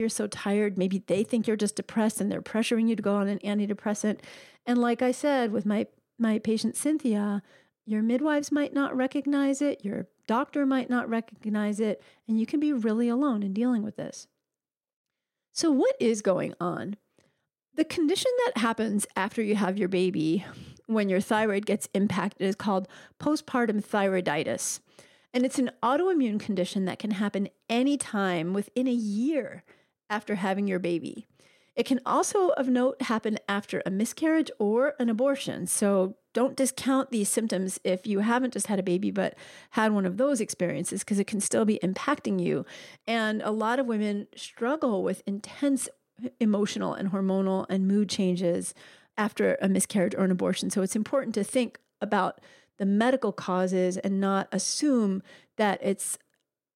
so tired maybe they think you're just depressed and they're pressuring you to go on an antidepressant and like i said with my my patient Cynthia your midwives might not recognize it your doctor might not recognize it and you can be really alone in dealing with this so what is going on the condition that happens after you have your baby when your thyroid gets impacted is called postpartum thyroiditis. And it's an autoimmune condition that can happen anytime within a year after having your baby. It can also, of note, happen after a miscarriage or an abortion. So don't discount these symptoms if you haven't just had a baby, but had one of those experiences, because it can still be impacting you. And a lot of women struggle with intense. Emotional and hormonal and mood changes after a miscarriage or an abortion. So it's important to think about the medical causes and not assume that it's